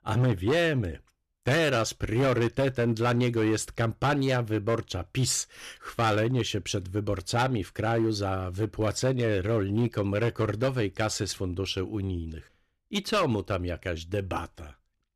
A my wiemy, teraz priorytetem dla niego jest kampania wyborcza PiS, chwalenie się przed wyborcami w kraju za wypłacenie rolnikom rekordowej kasy z funduszy unijnych. I co mu tam jakaś debata?